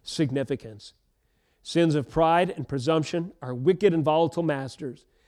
significance. Sins of pride and presumption are wicked and volatile masters,